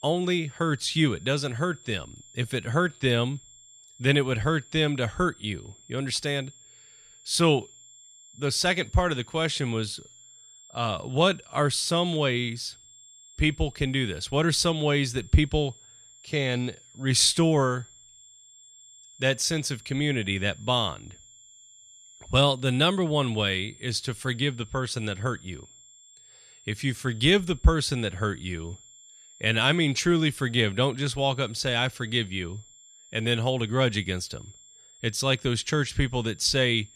only hurts you. It doesn't hurt them. If it hurt them, then it would hurt them to hurt you. You understand? So the second part of the question was uh, what are some ways people can do this? What are some ways that people can restore that sense of community, that bond? Well, the number one way is to forgive the person that hurt you. If you forgive the person that hurt you, and i mean truly forgive don't just walk up and say i forgive you and then hold a grudge against them it's like those church people that say